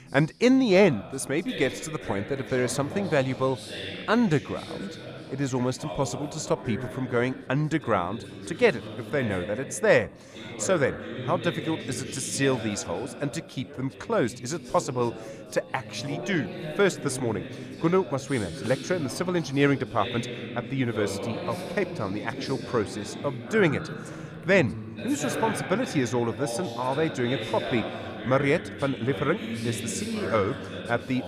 and in the end this maybe gets to the point that if there is something valuable underground it is almost impossible to stop people from going underground to get it if they know that it's there. So then, how difficult is it to seal these holes and to keep them closed? Is it possible to actually do? First this morning, Gunu is a lecturer in the Civil Engineering Department at the University of Cape Town, the actual process of doing it. Then, whose responsibility is all of this and are they doing it properly? Mariette van Leverink is the CEO at the